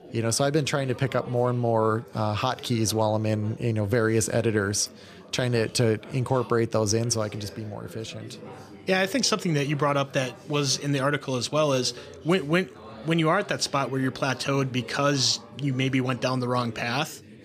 You know, so I've been trying to pick up more and more uh, hotkeys while I'm in you know various editors trying to to incorporate those in so I can just be more efficient. Yeah, I think something that you brought up that was in the article as well is when when when you are at that spot where you're plateaued because you maybe went down the wrong path